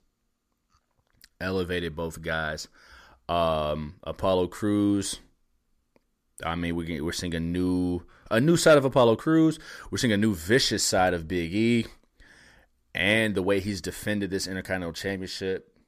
Elevated both guys. Um, Apollo Cruz. I mean, we're we're seeing a new a new side of Apollo Cruz. We're seeing a new vicious side of Big E, and the way he's defended this Intercontinental Championship.